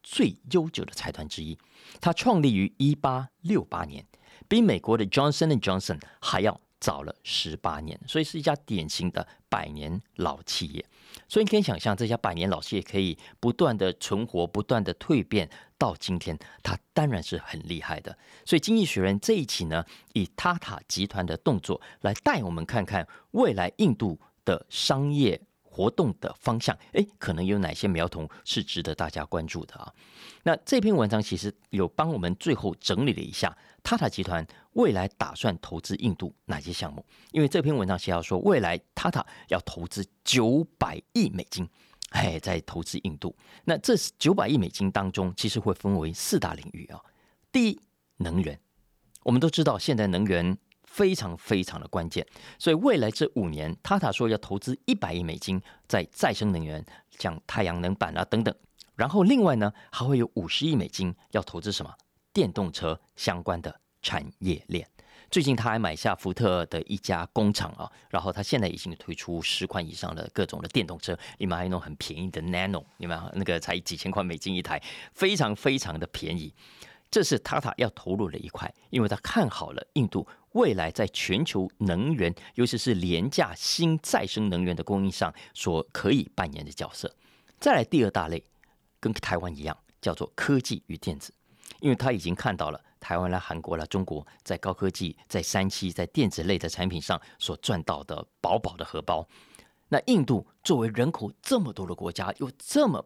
最悠久的财团之一。它创立于一八六八年，比美国的 Johnson and Johnson 还要。早了十八年，所以是一家典型的百年老企业。所以你可以想象，这家百年老企业可以不断的存活，不断的蜕变，到今天，它当然是很厉害的。所以，经济学人这一期呢，以塔塔集团的动作来带我们看看未来印度的商业。活动的方向，哎，可能有哪些苗头是值得大家关注的啊？那这篇文章其实有帮我们最后整理了一下，塔塔集团未来打算投资印度哪些项目？因为这篇文章提要说，未来塔塔要投资九百亿美金，哎，在投资印度。那这九百亿美金当中，其实会分为四大领域啊。第一，能源。我们都知道，现在能源。非常非常的关键，所以未来这五年，塔塔说要投资一百亿美金在再生能源，像太阳能板啊等等。然后另外呢，还会有五十亿美金要投资什么电动车相关的产业链。最近他还买下福特的一家工厂啊，然后他现在已经推出十款以上的各种的电动车，你们还有那种很便宜的 Nano，你们、啊、那个才几千块美金一台，非常非常的便宜。这是塔塔要投入的一块，因为他看好了印度。未来在全球能源，尤其是廉价新再生能源的供应上所可以扮演的角色。再来第二大类，跟台湾一样，叫做科技与电子，因为他已经看到了台湾啦、韩国了中国在高科技、在三期、在电子类的产品上所赚到的薄薄的荷包。那印度作为人口这么多的国家，有这么